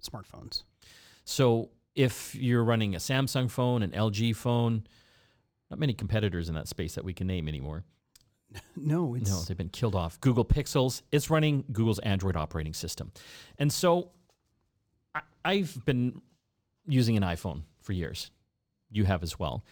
Smartphones. So, if you're running a Samsung phone, an LG phone, not many competitors in that space that we can name anymore. No, it's no, they've been killed off. Google Pixels. It's running Google's Android operating system, and so I, I've been using an iPhone for years. You have as well.